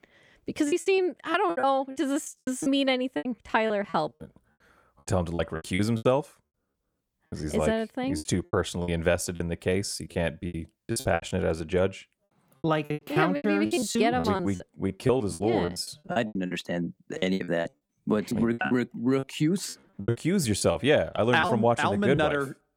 because he seemed, I don't know. Does this does this mean anything? Tyler, help. I tell him to like recuse himself because he's Is like, that a thing? he's too personally invested in the case. He can't be dispassionate as a judge. Like a counter sue. Yeah, we can get him we, on we, we killed his lords. Yeah. I didn't understand any of that. But Wait, we, uh, recuse. Recuse yourself. Yeah, I learned Al- it from watching Alman the Good Nutter